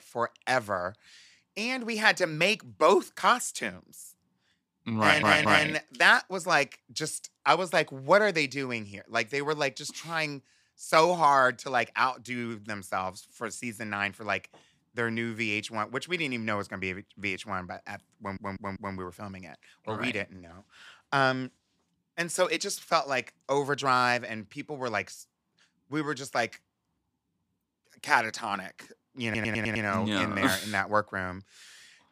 forever. And we had to make both costumes, right. And that was like just—I was like, "What are they doing here?" Like they were like just trying so hard to like outdo themselves for season nine for like their new VH1, which we didn't even know was going to be VH1, but at, when we were filming it, or well, we right. didn't know. Um, and so it just felt like overdrive, and people were like, we were just like catatonic, you know, yeah. in there in that workroom.